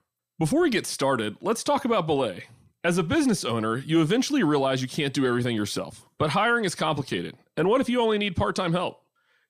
Before we get started, let's talk about Belay. As a business owner, you eventually realize you can't do everything yourself, but hiring is complicated. And what if you only need part-time help?